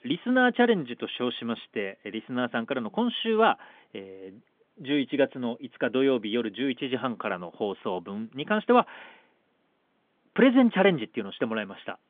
リスナーチャレンジと称しましてリスナーさんからの今週は11月の5日土曜日夜11時半からの放送分に関しては。プレレゼンンチャレンジってていいうのをししもらいました